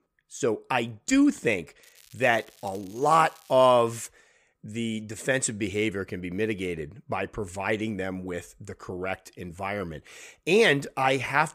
So, I do think that a lot of the defensive behavior can be mitigated by providing them with the correct environment. And I have